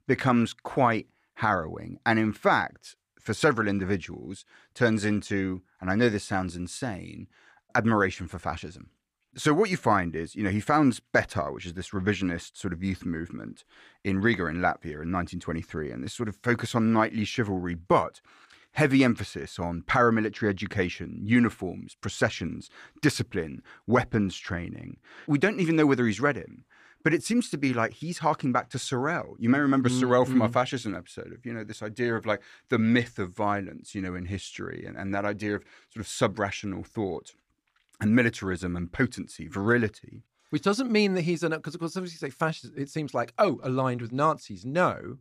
becomes quite harrowing, and in fact, for several individuals, turns into—and I know this sounds insane—admiration for fascism. So what you find is, you know, he founds Betar, which is this revisionist sort of youth movement in Riga in Latvia in 1923, and this sort of focus on knightly chivalry, but heavy emphasis on paramilitary education uniforms processions discipline weapons training we don't even know whether he's read him but it seems to be like he's harking back to sorel you may remember mm-hmm. sorel from our fascism episode of you know this idea of like the myth of violence you know in history and, and that idea of sort of sub-rational thought and militarism and potency virility which doesn't mean that he's an because of course some you say fascist it seems like oh aligned with nazis no